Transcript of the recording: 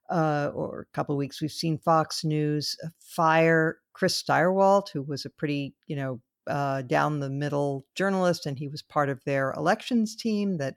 uh, or a couple of weeks we've seen fox news fire chris steinwalt who was a pretty you know uh, down the middle journalist and he was part of their elections team that